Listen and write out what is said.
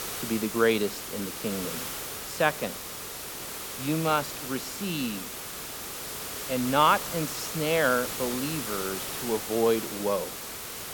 to be the greatest in the kingdom. Second, you must receive and not ensnare believers to avoid woe.